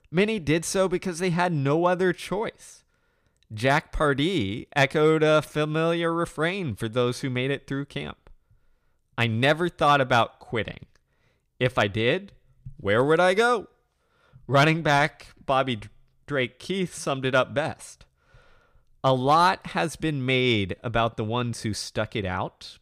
Many did so because they had no other choice. Jack Pardee echoed a familiar refrain for those who made it through camp I never thought about quitting. If I did, where would I go? Running back Bobby Drake Keith summed it up best. A lot has been made about the ones who stuck it out,